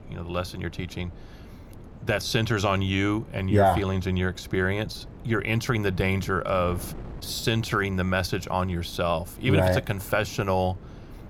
you know, the lesson you're teaching that centers on you and your yeah. feelings and your experience. You're entering the danger of centering the message on yourself even right. if it's a confessional